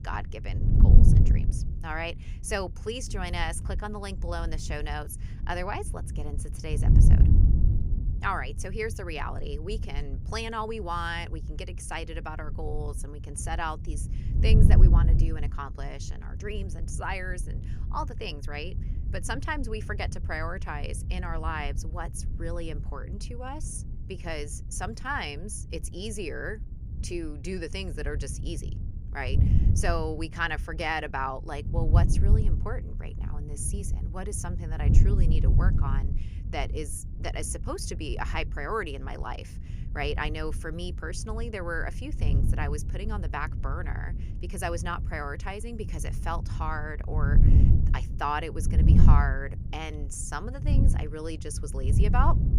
god-given goals and dreams all right so please join us click on the link below in the show notes otherwise let's get into today's episode all right so here's the reality we can plan all we want we can get excited about our goals and we can set out these things that we want to do and accomplish and our dreams and desires and all the things right but sometimes we forget to prioritize in our lives what's really important to us because sometimes it's easier to do the things that are just easy right so we kind of forget about like well what's really important right now in this season what is something that i truly need to work on that is that is supposed to be a high priority in my life right i know for me personally there were a few things that i was putting on the back burner because i was not prioritizing because it felt hard or i thought it was going to be hard and some of the things i really just was lazy about